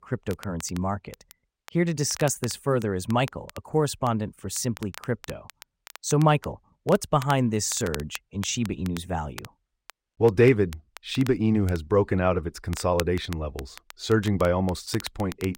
cryptocurrency market. Here to discuss this further is Michael, a correspondent for Simply Crypto. So, Michael, What's behind this surge in Shiba Inu's value? Well, David, Shiba Inu has broken out of its consolidation levels, surging by almost